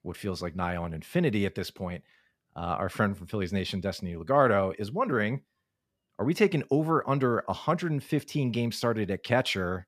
what feels like nigh on infinity at this point. Uh, our friend from Phillies Nation, Destiny Legardo, is wondering, are we taking over under 115 games started at catcher